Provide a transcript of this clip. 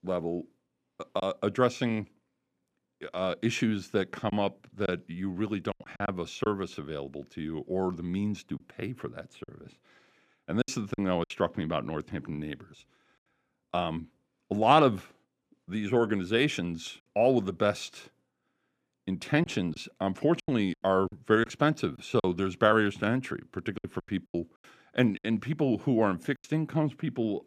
level uh, addressing uh, issues that come up that you really don't have a service available to you, or the means to pay for that service. And this is the thing that always struck me about Northampton neighbors: um, a lot of these organizations, all of the best intentions, unfortunately, are very expensive. So there's barriers to entry, particularly for people and and people who are in fixed incomes, people